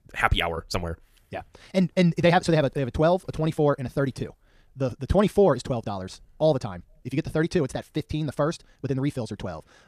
happy hour somewhere yeah and and they have so they have a, they have a 12 a 24 and a 32 the the 24 is twelve dollars all the time if you get the 32 it's that 15 the first but then the refills are 12